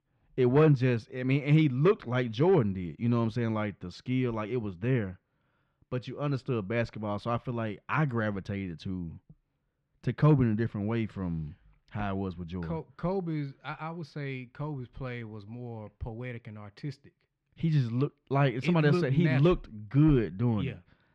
It wasn't just, I mean, and he looked like Jordan did, you know what I'm saying, like the skill like it was there, but you understood basketball, so I feel like I gravitated to to Kobe in a different way from how it was with Jordan. Co- Kobe's, I-, I would say, Kobe's play was more poetic and artistic. He just looked like somebody looked said natural. he looked good doing yeah. it.